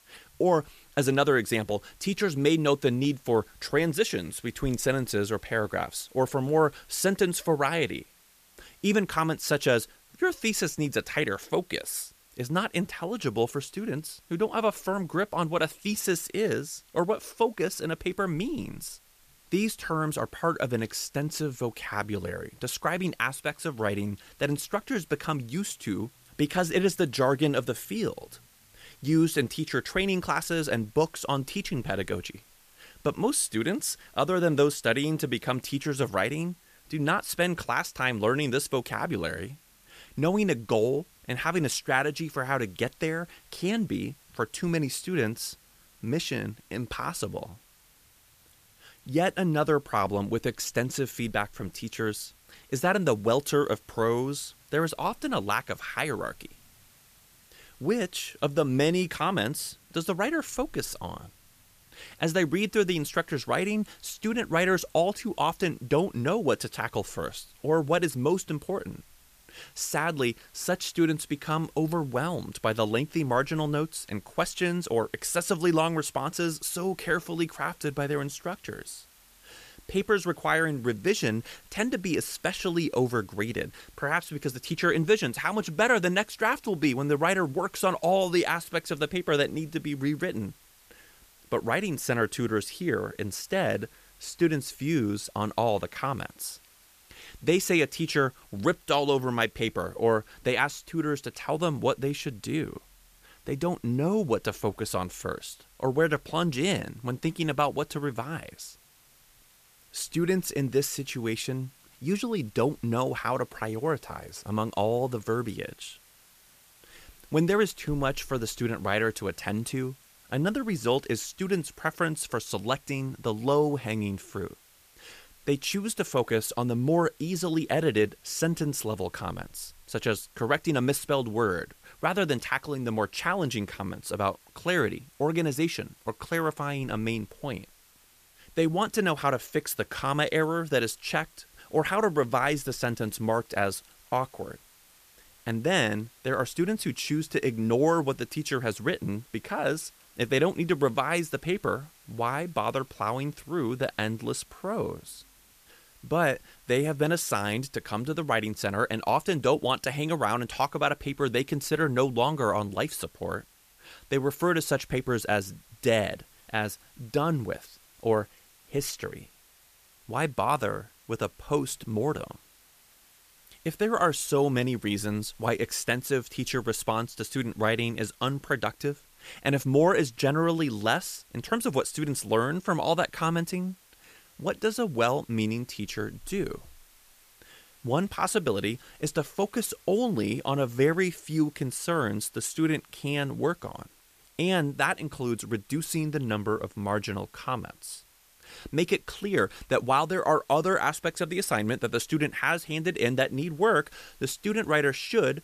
Or, as another example, teachers may note the need for transitions between sentences or paragraphs, or for more sentence variety. Even comments such as, Your thesis needs a tighter focus, is not intelligible for students who don't have a firm grip on what a thesis is or what focus in a paper means. These terms are part of an extensive vocabulary describing aspects of writing that instructors become used to because it is the jargon of the field. Used in teacher training classes and books on teaching pedagogy. But most students, other than those studying to become teachers of writing, do not spend class time learning this vocabulary. Knowing a goal and having a strategy for how to get there can be, for too many students, mission impossible. Yet another problem with extensive feedback from teachers is that in the welter of prose, there is often a lack of hierarchy. Which of the many comments does the writer focus on? As they read through the instructor's writing, student writers all too often don't know what to tackle first or what is most important. Sadly, such students become overwhelmed by the lengthy marginal notes and questions or excessively long responses so carefully crafted by their instructors. Papers requiring revision tend to be especially overgraded, perhaps because the teacher envisions how much better the next draft will be when the writer works on all the aspects of the paper that need to be rewritten. But writing center tutors hear, instead, students' views on all the comments. They say a teacher ripped all over my paper, or they ask tutors to tell them what they should do. They don't know what to focus on first, or where to plunge in when thinking about what to revise. Students in this situation usually don't know how to prioritize among all the verbiage. When there is too much for the student writer to attend to, another result is students' preference for selecting the low hanging fruit. They choose to focus on the more easily edited sentence level comments, such as correcting a misspelled word, rather than tackling the more challenging comments about clarity, organization, or clarifying a main point. They want to know how to fix the comma error that is checked or how to revise the sentence marked as awkward. And then there are students who choose to ignore what the teacher has written because if they don't need to revise the paper, why bother plowing through the endless prose? But they have been assigned to come to the Writing Center and often don't want to hang around and talk about a paper they consider no longer on life support. They refer to such papers as dead, as done with. Or history. Why bother with a post mortem? If there are so many reasons why extensive teacher response to student writing is unproductive, and if more is generally less in terms of what students learn from all that commenting, what does a well meaning teacher do? One possibility is to focus only on a very few concerns the student can work on. And that includes reducing the number of marginal comments. Make it clear that while there are other aspects of the assignment that the student has handed in that need work, the student writer should,